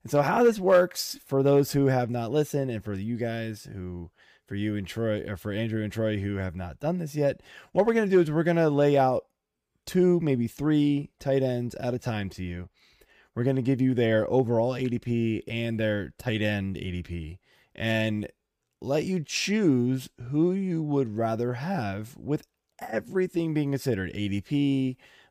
and so how this works for those who have not listened, and for you guys who for you and Troy or for Andrew and Troy who have not done this yet, what we're gonna do is we're gonna lay out two, maybe three tight ends at a time to you. We're gonna give you their overall ADP and their tight end ADP, and let you choose who you would rather have with. Everything being considered, ADP,